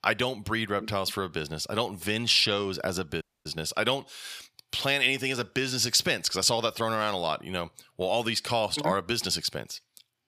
i don't breed reptiles for a business i don't vend shows as a business i don't plan anything as a business expense because i saw that thrown around a lot you know well all these costs are a business expense